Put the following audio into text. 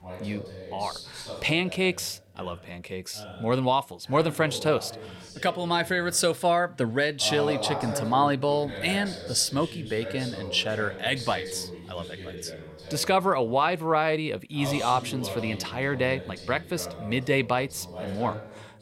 you are pancakes i love pancakes more than waffles more than french toast a couple of my favorites so far the red chili chicken tamale bowl and the smoky bacon and cheddar egg bites i love egg bites discover a wide variety of easy options for the entire day like breakfast midday bites and more